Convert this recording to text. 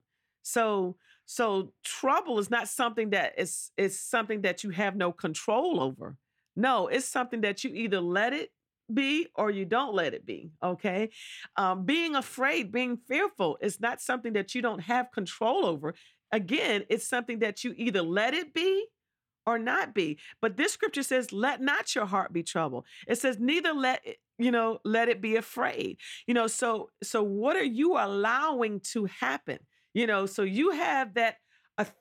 so so trouble is not something that is is something that you have no control over no it's something that you either let it be or you don't let it be okay um, being afraid being fearful is not something that you don't have control over again it's something that you either let it be or not be but this scripture says let not your heart be troubled it says neither let it, you know let it be afraid you know so so what are you allowing to happen you know so you have that